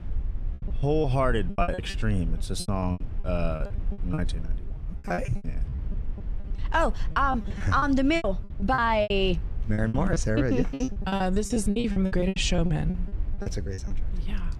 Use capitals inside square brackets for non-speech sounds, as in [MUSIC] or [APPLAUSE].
"Wholehearted" by Extreme. It's a song from uh, 1991. Okay. Yeah. Oh, um, "On the Middle" [LAUGHS] by Maren Morris. [LAUGHS] Sarah, yes. Uh This is me from the Greatest Showman. That's a great soundtrack. Too. Yeah.